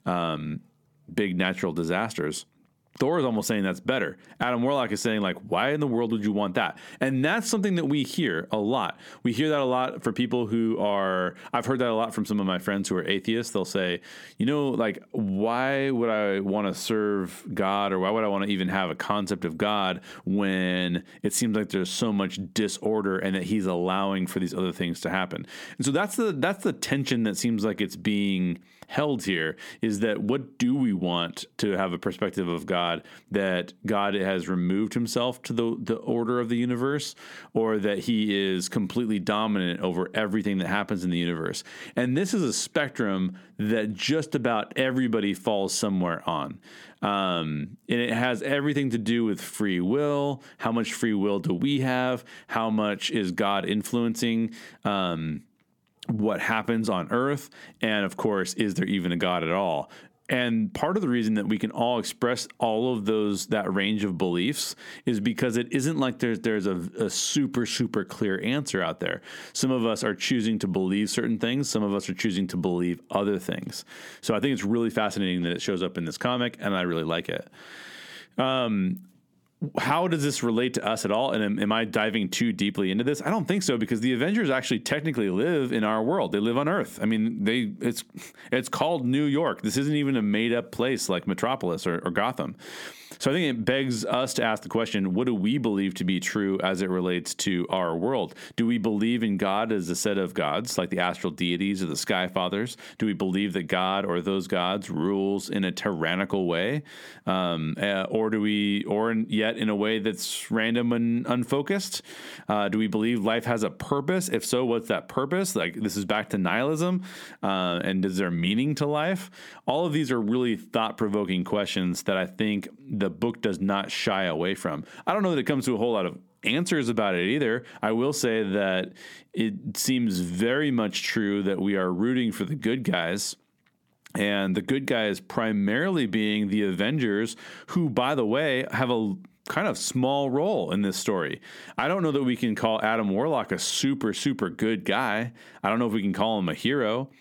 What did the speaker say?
big natural disasters thor is almost saying that's better adam warlock is saying like why in the world would you want that and that's something that we hear a lot we hear that a lot for people who are i've heard that a lot from some of my friends who are atheists they'll say you know like why would i want to serve god or why would i want to even have a concept of god when it seems like there's so much disorder and that he's allowing for these other things to happen and so that's the that's the tension that seems like it's being Held here is that what do we want to have a perspective of God that God has removed himself to the, the order of the universe or that he is completely dominant over everything that happens in the universe? And this is a spectrum that just about everybody falls somewhere on. Um, and it has everything to do with free will. How much free will do we have? How much is God influencing um, what happens on earth? and of course is there even a god at all and part of the reason that we can all express all of those that range of beliefs is because it isn't like there's there's a, a super super clear answer out there some of us are choosing to believe certain things some of us are choosing to believe other things so i think it's really fascinating that it shows up in this comic and i really like it um, how does this relate to us at all? And am, am I diving too deeply into this? I don't think so, because the Avengers actually technically live in our world. They live on Earth. I mean, they—it's—it's it's called New York. This isn't even a made-up place like Metropolis or, or Gotham. So I think it begs us to ask the question: What do we believe to be true as it relates to our world? Do we believe in God as a set of gods, like the astral deities or the Sky Fathers? Do we believe that God or those gods rules in a tyrannical way? Um, uh, or do we, or in yet in a way that's random and unfocused? Uh, do we believe life has a purpose? If so, what's that purpose? Like this is back to nihilism. Uh, and is there meaning to life? All of these are really thought provoking questions that I think the book does not shy away from. I don't know that it comes to a whole lot of answers about it either. I will say that it seems very much true that we are rooting for the good guys. And the good guys, primarily being the Avengers, who, by the way, have a kind of small role in this story. I don't know that we can call Adam Warlock a super super good guy. I don't know if we can call him a hero,